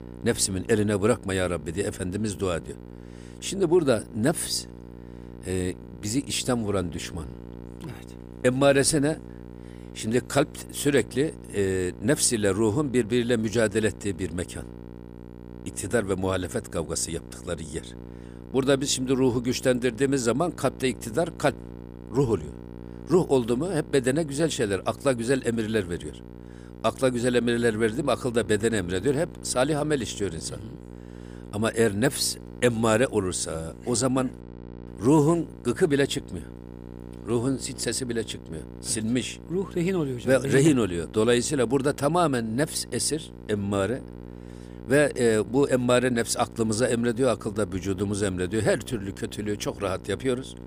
nefsimin eline bırakma Ya Rabbi diye Efendimiz dua ediyor. Şimdi burada nefs e, bizi içten vuran düşman. Evet. E maresine, Şimdi kalp sürekli e, nefs ile ruhun birbiriyle mücadele ettiği bir mekan. İktidar ve muhalefet kavgası yaptıkları yer. Burada biz şimdi ruhu güçlendirdiğimiz zaman kalpte iktidar, kalp ruh oluyor. Ruh oldu mu hep bedene güzel şeyler, akla güzel emirler veriyor. Akla güzel emirler verdi mi akıl da bedene emrediyor. Hep salih amel işliyor insan. Hı hı. Ama eğer nefs emmare olursa o zaman ruhun gıkı bile çıkmıyor. Ruhun hiç sesi bile çıkmıyor. Evet. silmiş. Ruh rehin oluyor. Canım. Ve rehin oluyor. Dolayısıyla burada tamamen nefs esir, emmare. Ve e, bu emmare nefs aklımıza emrediyor, akılda vücudumuz emrediyor. Her türlü kötülüğü çok rahat yapıyoruz.